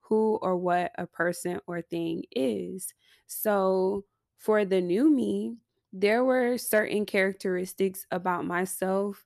who or what a person or thing is. So for the new me, there were certain characteristics about myself